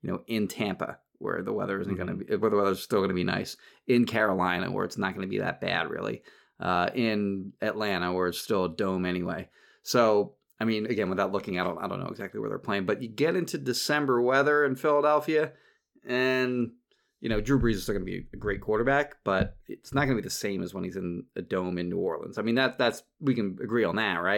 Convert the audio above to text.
you know, in Tampa where the weather isn't mm-hmm. going to be – where the weather is still going to be nice. In Carolina where it's not going to be that bad really. Uh, in Atlanta where it's still a dome anyway. So, I mean, again, without looking, I don't, I don't know exactly where they're playing. But you get into December weather in Philadelphia and – you know Drew Brees is still going to be a great quarterback, but it's not going to be the same as when he's in a dome in New Orleans. I mean that that's we can agree on that,